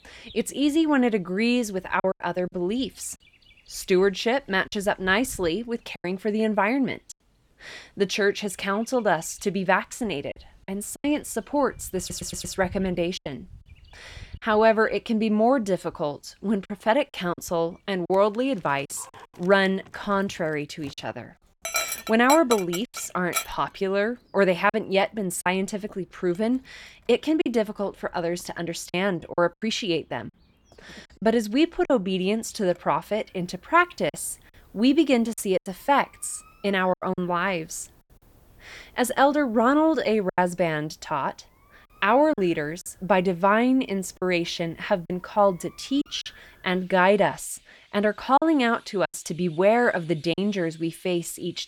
It's easy when it agrees with our other beliefs. Stewardship matches up nicely with caring for the environment. The church has counseled us to be vaccinated, and science supports this recommendation. However, it can be more difficult when prophetic counsel and worldly advice run contrary to each other. When our beliefs aren't popular or they haven't yet been scientifically proven, it can be difficult for others to understand or appreciate them. But as we put obedience to the prophet into practice, we begin to see its effects in our own lives. As elder Ronald A. Rasband taught, our leaders, by divine inspiration, have been called to teach and guide us, and are calling out to us to beware of the dangers we face each